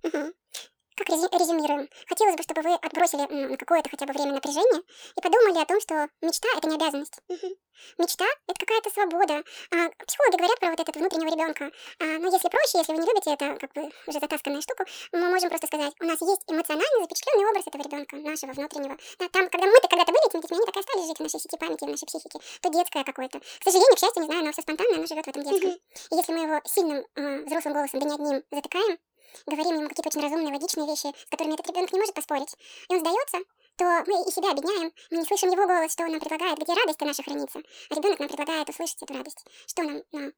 Угу. Как резю- резюмируем? Хотелось бы, чтобы вы отбросили ну, на какое-то хотя бы время напряжение и подумали о том, что мечта это не обязанность. Угу. Мечта это какая-то свобода а психологи говорят про вот этот внутреннего ребенка а, но если проще если вы не любите это как бы уже затасканная штуку мы можем просто сказать у нас есть эмоциональный запечатленный образ этого ребенка нашего внутреннего да, там когда мы-то когда-то были этими детьми они так и остались жить в нашей сети памяти в нашей психике то детское какое-то к сожалению к счастью не знаю но все спонтанно оно, оно живет в этом детском. И если мы его сильным, э, взрослым голосом, да не одним затыкаем, говорим ему какие-то очень разумные, логичные вещи, с которыми этот ребенок не может поспорить, и он сдается, то мы и себя обедняем, мы не слышим его голос, что он нам предлагает, где радость-то наша хранится. А ребенок нам предлагает услышать эту радость, что нам ну,